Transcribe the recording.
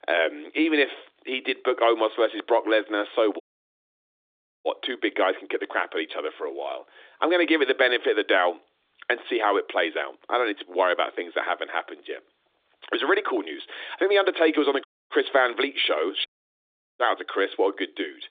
Um, even if he did book Omos versus Brock Lesnar, so what? Two big guys can kick the crap at each other for a while. I'm going to give it the benefit of the doubt and see how it plays out. I don't need to worry about things that haven't happened yet. It was a really cool news. I think The Undertaker was on the Chris Van Vliet show. Shout out to Chris. What a good dude.